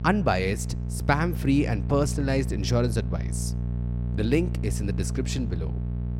unbiased, spam free, and personalized insurance advice. The link is in the description below.